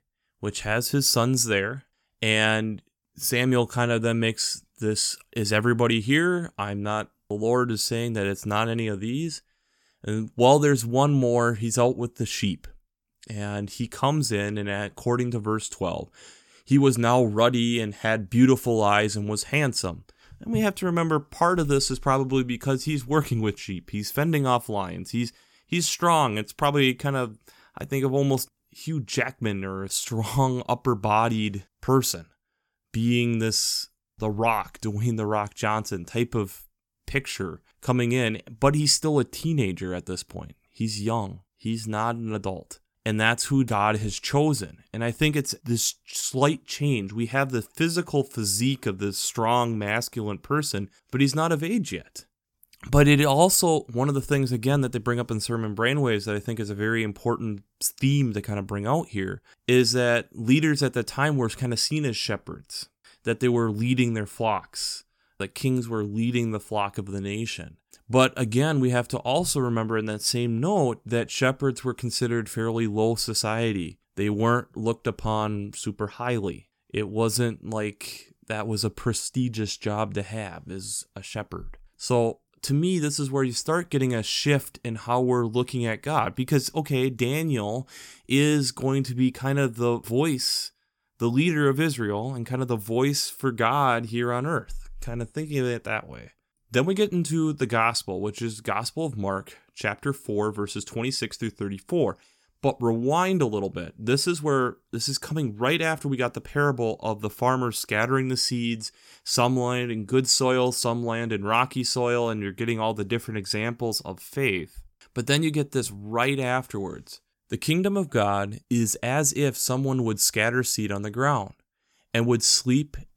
which has his sons there and samuel kind of then makes this is everybody here i'm not the lord is saying that it's not any of these and while there's one more he's out with the sheep and he comes in and according to verse 12 he was now ruddy and had beautiful eyes and was handsome and we have to remember part of this is probably because he's working with sheep he's fending off lions he's he's strong it's probably kind of i think of almost hugh jackman or a strong upper bodied person being this the Rock, Dwayne the Rock Johnson type of picture coming in, but he's still a teenager at this point. He's young. He's not an adult. And that's who Dodd has chosen. And I think it's this slight change. We have the physical physique of this strong, masculine person, but he's not of age yet. But it also, one of the things, again, that they bring up in Sermon Brainwaves that I think is a very important theme to kind of bring out here is that leaders at the time were kind of seen as shepherds. That they were leading their flocks, that kings were leading the flock of the nation. But again, we have to also remember in that same note that shepherds were considered fairly low society. They weren't looked upon super highly. It wasn't like that was a prestigious job to have as a shepherd. So to me, this is where you start getting a shift in how we're looking at God. Because, okay, Daniel is going to be kind of the voice the leader of Israel and kind of the voice for God here on earth kind of thinking of it that way then we get into the gospel which is gospel of mark chapter 4 verses 26 through 34 but rewind a little bit this is where this is coming right after we got the parable of the farmer scattering the seeds some land in good soil some land in rocky soil and you're getting all the different examples of faith but then you get this right afterwards the kingdom of god is as if someone would scatter seed on the ground, and would sleep